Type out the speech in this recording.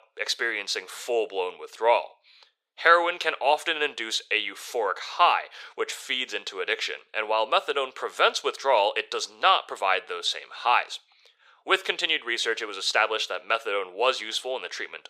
experiencing full-blown withdrawal heroin can often induce a euphoric high which feeds into addiction and while methadone prevents withdrawal it does not provide those same highs with continued research, it was established that methadone was useful in the treatment